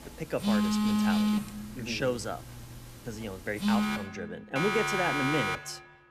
the pickup artist mentality mm-hmm. shows up because you know it's very outcome driven. And we'll get to that in a minute.